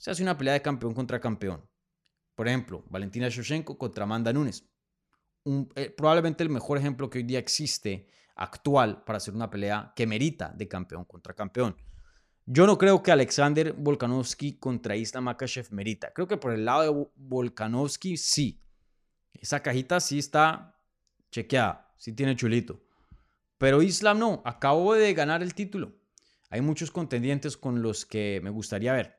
se hace una pelea de campeón contra campeón. Por ejemplo, Valentina Shoshenko contra Amanda Nunes. Un, eh, probablemente el mejor ejemplo que hoy día existe actual para hacer una pelea que merita de campeón contra campeón. Yo no creo que Alexander Volkanovski contra Islam Akashev merita. Creo que por el lado de Volkanovski sí. Esa cajita sí está chequeada, sí tiene chulito. Pero Islam no, acabó de ganar el título. Hay muchos contendientes con los que me gustaría ver.